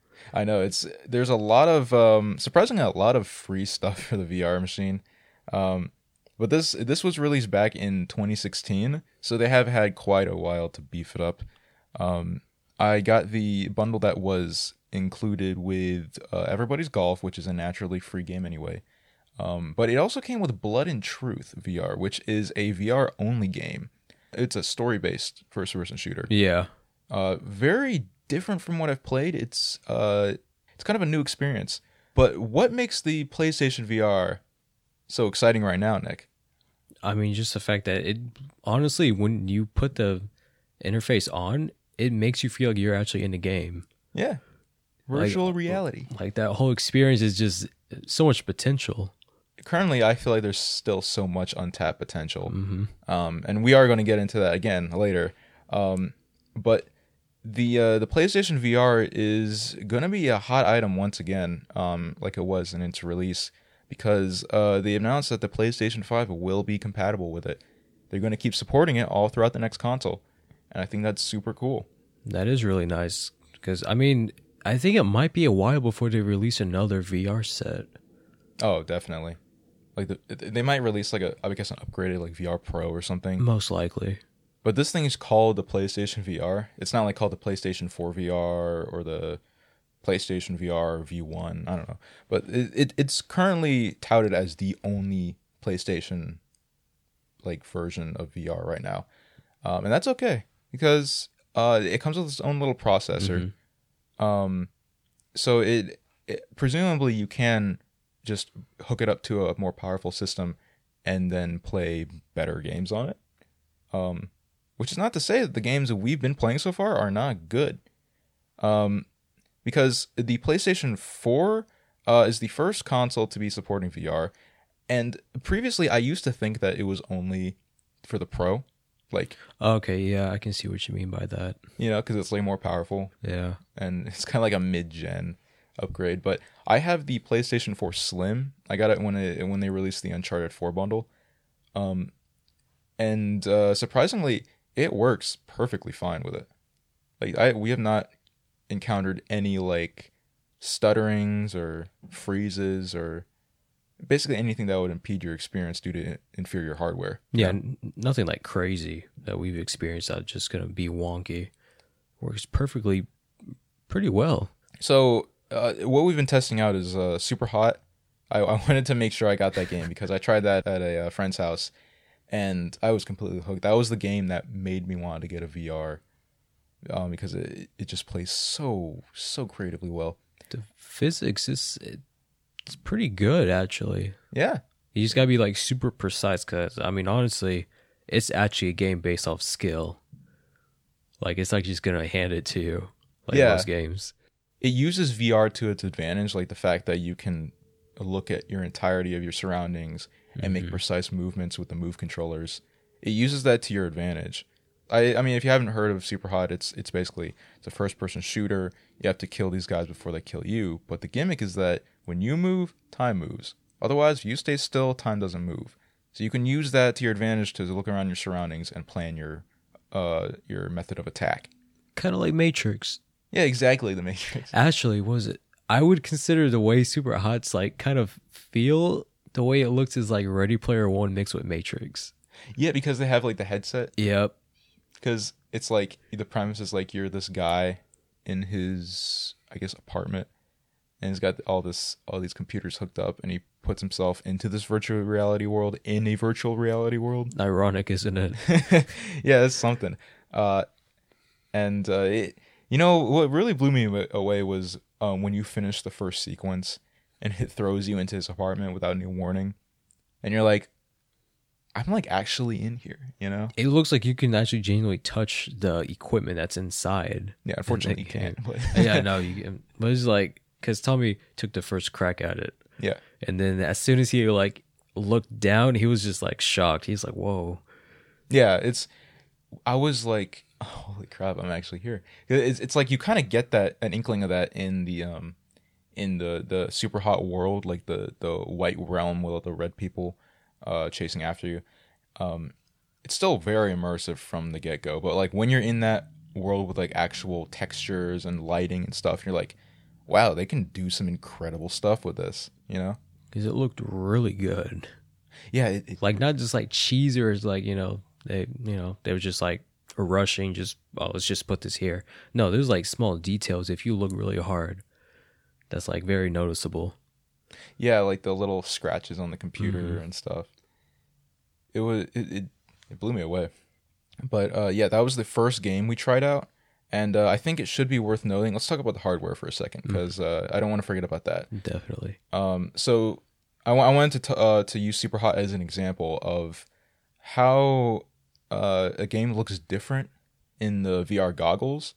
I know it's there's a lot of um, surprisingly a lot of free stuff for the VR machine. Um, but this this was released back in 2016, so they have had quite a while to beef it up. Um, I got the bundle that was included with uh, Everybody's Golf, which is a naturally free game anyway. Um, but it also came with Blood and Truth VR, which is a VR only game. It's a story-based first-person shooter. Yeah. Uh very different from what I've played. It's uh it's kind of a new experience. But what makes the PlayStation VR so exciting right now, Nick? I mean, just the fact that it honestly when you put the interface on it makes you feel like you're actually in the game, yeah, virtual like, reality. like that whole experience is just so much potential. Currently, I feel like there's still so much untapped potential. Mm-hmm. Um, and we are going to get into that again later. Um, but the uh, the PlayStation VR is going to be a hot item once again, um, like it was in its release, because uh, they announced that the PlayStation 5 will be compatible with it. They're going to keep supporting it all throughout the next console. And I think that's super cool. That is really nice because I mean, I think it might be a while before they release another VR set. Oh, definitely. Like the, they might release like a I guess an upgraded like VR Pro or something. Most likely. But this thing is called the PlayStation VR. It's not like called the PlayStation Four VR or the PlayStation VR V One. I don't know. But it, it it's currently touted as the only PlayStation like version of VR right now, um, and that's okay because uh, it comes with its own little processor mm-hmm. um, so it, it presumably you can just hook it up to a more powerful system and then play better games on it um, which is not to say that the games that we've been playing so far are not good um, because the playstation 4 uh, is the first console to be supporting vr and previously i used to think that it was only for the pro like okay yeah i can see what you mean by that you know cuz it's like really more powerful yeah and it's kind of like a mid gen upgrade but i have the playstation 4 slim i got it when it, when they released the uncharted 4 bundle um and uh surprisingly it works perfectly fine with it like i we have not encountered any like stutterings or freezes or Basically, anything that would impede your experience due to inferior hardware. Yeah, so. nothing like crazy that we've experienced that's just going to be wonky. Works perfectly pretty well. So, uh, what we've been testing out is uh, Super Hot. I, I wanted to make sure I got that game because I tried that at a, a friend's house and I was completely hooked. That was the game that made me want to get a VR um, because it, it just plays so, so creatively well. The physics is. It- it's pretty good actually. Yeah. You just got to be like super precise cuz. I mean, honestly, it's actually a game based off skill. Like it's like just going to hand it to you like those yeah. games. It uses VR to its advantage, like the fact that you can look at your entirety of your surroundings mm-hmm. and make precise movements with the move controllers. It uses that to your advantage. I, I mean, if you haven't heard of Superhot, it's it's basically it's a first person shooter. You have to kill these guys before they kill you. But the gimmick is that when you move, time moves. Otherwise, if you stay still, time doesn't move. So you can use that to your advantage to look around your surroundings and plan your, uh, your method of attack. Kind of like Matrix. Yeah, exactly the Matrix. Actually, what was it? I would consider the way Superhot's like kind of feel the way it looks is like Ready Player One mixed with Matrix. Yeah, because they have like the headset. Yep. Cause it's like the premise is like you're this guy, in his I guess apartment, and he's got all this all these computers hooked up, and he puts himself into this virtual reality world in a virtual reality world. Ironic, isn't it? yeah, it's something. Uh, and uh, it, you know, what really blew me away was um, when you finish the first sequence, and it throws you into his apartment without any warning, and you're like. I'm like actually in here, you know. It looks like you can actually genuinely touch the equipment that's inside. Yeah, unfortunately, they, you can't. yeah, no, you. Can. But it's like because Tommy took the first crack at it. Yeah, and then as soon as he like looked down, he was just like shocked. He's like, "Whoa!" Yeah, it's. I was like, oh, "Holy crap! I'm actually here." It's it's like you kind of get that an inkling of that in the um, in the the super hot world like the the white realm with all the red people uh chasing after you um it's still very immersive from the get-go but like when you're in that world with like actual textures and lighting and stuff you're like wow they can do some incredible stuff with this you know because it looked really good yeah it, it, like not just like cheesers like you know they you know they were just like rushing just oh let's just put this here no there's like small details if you look really hard that's like very noticeable yeah, like the little scratches on the computer mm-hmm. and stuff. It was it, it it blew me away. But uh yeah, that was the first game we tried out and uh I think it should be worth noting. Let's talk about the hardware for a second because mm. uh I don't want to forget about that. Definitely. Um so I, I wanted to t- uh to use Superhot as an example of how uh a game looks different in the VR goggles.